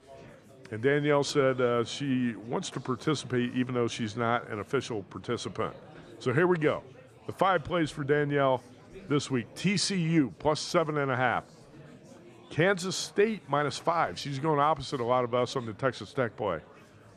And Danielle said uh, she wants to participate, even though she's not an official participant. So here we go: the five plays for Danielle this week. TCU plus seven and a half. Kansas State minus five. She's going opposite a lot of us on the Texas Tech play.